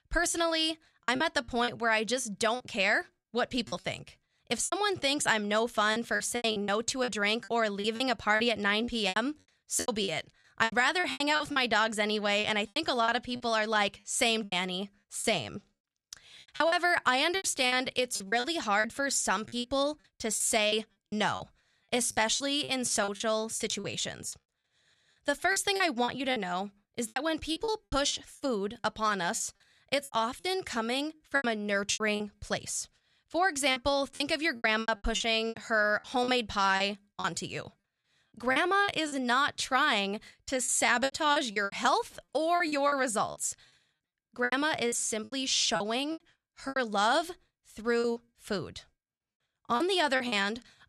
Personally, I'm at the point where I just don't care what people think. If someone thinks I'm no fun for saying no to a drink or leaving a party at 9 p.m., so be it. I'd rather hang out with my dogs anyway, and I think a lot of people are like, same, Danny, same. However, I understand it's really hard for some people to say no, especially in social situations. The first thing I want you to know is that when people push food upon us, it's often coming from a nurturing place. For example, think of your grandma pushing her homemade pie onto you. Grandma is not trying to sabotage your health or your results. Grandma is simply showing her love through food. On the other hand,